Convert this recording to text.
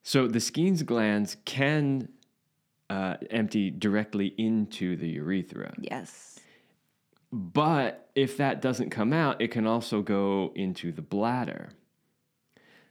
So the Skene's glands can uh, empty directly into the urethra. Yes. But if that doesn't come out, it can also go into the bladder.